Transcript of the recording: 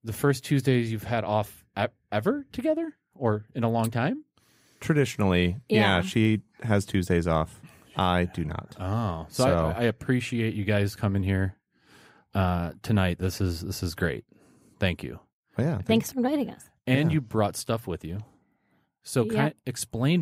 the first Tuesday you've had off ever together, or in a long time. Traditionally, yeah. yeah she has Tuesdays off. I do not. Oh, so, so. I, I appreciate you guys coming here uh, tonight. This is this is great. Thank you. Oh, yeah. Thank Thanks you. for inviting us. And yeah. you brought stuff with you. So yep. can explain